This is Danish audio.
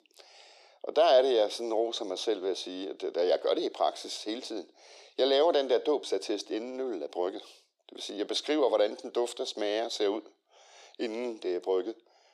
Og der er det, jeg sådan roser mig selv ved at sige, at jeg gør det i praksis hele tiden. Jeg laver den der dåbsatest, inden øl er brygget. Det vil sige, at jeg beskriver, hvordan den dufter, smager og ser ud, inden det er brygget.